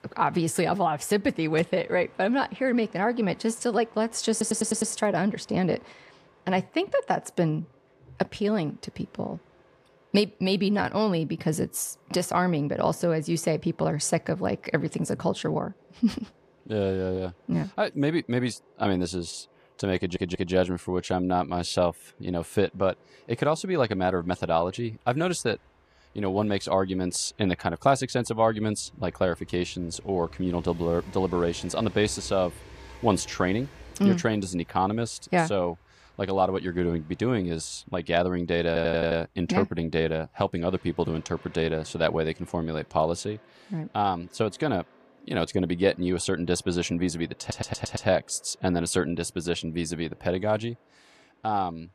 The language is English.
Obviously, I've a lot of sympathy with it, right? But I'm not here to make an argument just to like let's just try to understand it. And I think that that's been appealing to people. Maybe not only because it's disarming, but also, as you say, people are sick of like everything's a culture war. yeah, yeah, yeah. Yeah. I, maybe, maybe. I mean, this is to make a judgment for which I'm not myself, you know, fit. But it could also be like a matter of methodology. I've noticed that, you know, one makes arguments in the kind of classic sense of arguments, like clarifications or communal deliber- deliberations, on the basis of one's training. Mm. You're trained as an economist, yeah. so. Like a lot of what you're going to be doing is like gathering data, interpreting yeah. data, helping other people to interpret data, so that way they can formulate policy. Right. Um, so it's gonna, you know, it's gonna be getting you a certain disposition vis-a-vis the texts, and then a certain disposition vis-a-vis the pedagogy. Um,